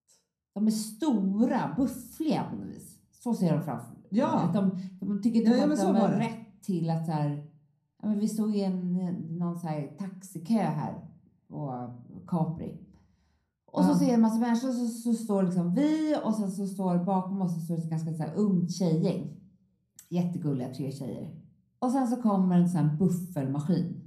De är stora, buffliga på något vis. Så ser de framför Ja. De, de, de tycker inte ja, de ja, att men de, de har bara. rätt till att men vi stod i en någon så här taxikö här på Capri. Och så uh. ser man en massa människor, och så står liksom vi och sen så står bakom oss så står det en ganska ungt tjejgäng. Jättegulliga tre tjejer. Och sen så kommer en sån buffelmaskin